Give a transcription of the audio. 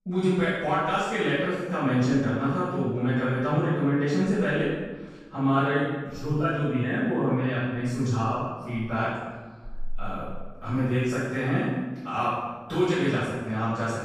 मुझे पॉडकास्ट के लेटर्स का मेंशन करना था तो वो मैं कर देता हूँ रिकमेंडेशन से पहले हमारे श्रोता जो भी हैं वो हमें अपने सुझाव फीडबैक हमें भेज सकते हैं आप दो जगह जा सकते हैं आप जा